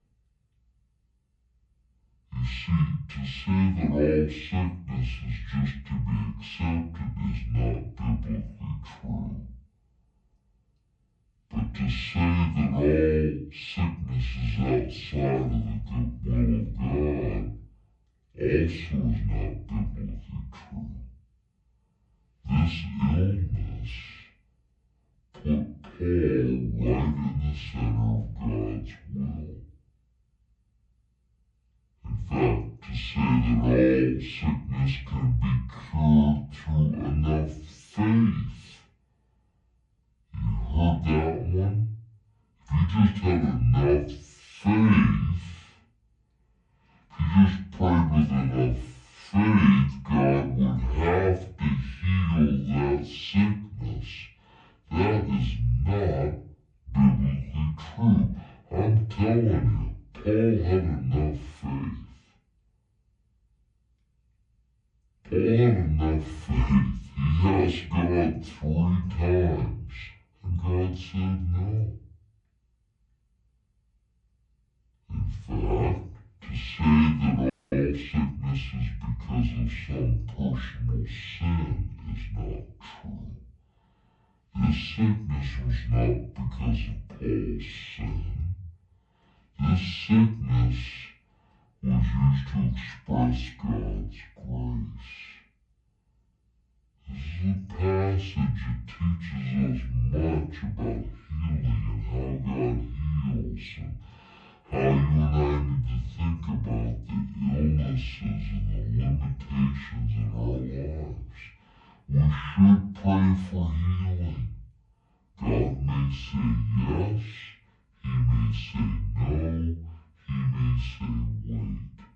You see, to say that all sickness is just to be accepted is not biblically true, but to say that all sickness is outside of the will of God also is not biblically true. This illness put Paul right in the center of God's will. In fact, to say that all sickness can be cured through enough faith. You heard that one? If you just had enough faith, if you just prayed with enough faith, God would have to heal that sickness. That is not biblically true. I'm telling you, Paul had enough faith. Paul had enough faith. He asked God three times, and God said no. In fact, to say that all sickness is because of some personal sin is not true. This sickness was not because of Paul's sin. This sickness Was used to express God's grace. This is a passage that teaches us much about healing and how God heals and how you and I need to think about the illnesses and the limitations in our lives. We should pray for healing. God may say yes, He may say no, He may say wait.